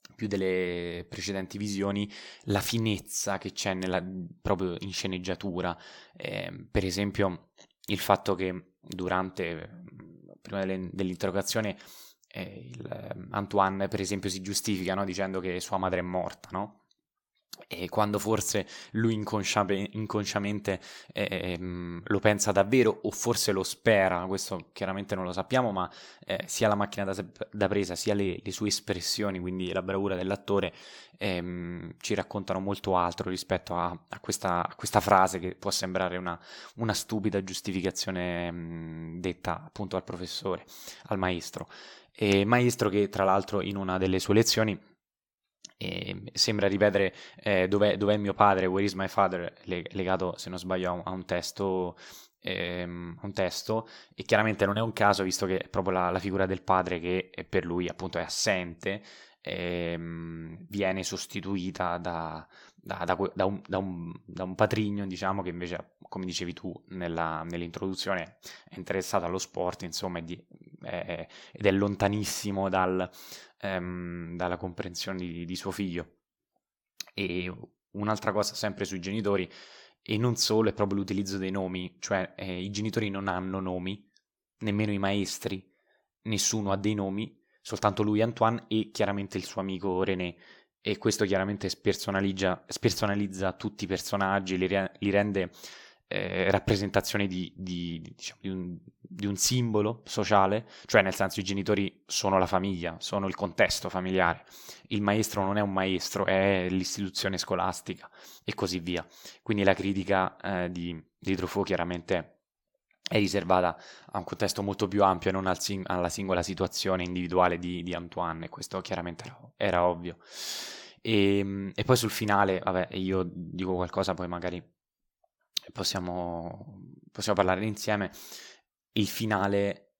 più delle precedenti visioni, la finezza che c'è nella proprio in sceneggiatura, eh, per esempio il fatto che durante, prima delle, dell'interrogazione, eh, il, Antoine per esempio si giustifica no? dicendo che sua madre è morta, no? E quando forse lui inconsciamente, inconsciamente eh, ehm, lo pensa davvero, o forse lo spera, questo chiaramente non lo sappiamo, ma eh, sia la macchina da, da presa sia le, le sue espressioni, quindi la bravura dell'attore ehm, ci raccontano molto altro rispetto a, a, questa, a questa frase, che può sembrare una, una stupida giustificazione mh, detta appunto al professore al maestro. E maestro che tra l'altro in una delle sue lezioni. E sembra ripetere, eh, dov'è, dov'è mio padre? Where is my father? Legato, se non sbaglio, a un testo, ehm, un testo. e chiaramente non è un caso, visto che è proprio la, la figura del padre, che per lui, appunto, è assente, ehm, viene sostituita da, da, da, da, un, da, un, da un patrigno. Diciamo che invece, come dicevi tu nella, nell'introduzione, è interessato allo sport insomma, è di, è, è, ed è lontanissimo dal. Dalla comprensione di, di suo figlio. E un'altra cosa sempre sui genitori. E non solo, è proprio l'utilizzo dei nomi: cioè, eh, i genitori non hanno nomi, nemmeno i maestri. Nessuno ha dei nomi, soltanto lui, Antoine, e chiaramente il suo amico René. E questo chiaramente spersonalizza, spersonalizza tutti i personaggi, li, re- li rende. Eh, rappresentazione di, di, di, diciamo, di, un, di un simbolo sociale, cioè nel senso i genitori sono la famiglia, sono il contesto familiare. Il maestro non è un maestro, è l'istituzione scolastica e così via. Quindi la critica eh, di Drufò chiaramente è riservata a un contesto molto più ampio e non al sing- alla singola situazione individuale di, di Antoine, e questo chiaramente era, era ovvio. E, e poi sul finale, vabbè, io dico qualcosa, poi magari. Possiamo, possiamo parlare insieme, il finale